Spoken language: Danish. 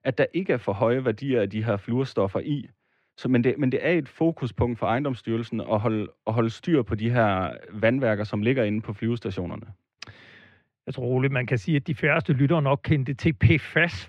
at der ikke er for høje værdier af de her fluorstoffer i. Så, men, det, men det er et fokuspunkt for ejendomsstyrelsen at holde, at holde styr på de her vandværker, som ligger inde på flyvestationerne. Jeg tror roligt, man kan sige, at de færreste lytter nok kendte til PFAS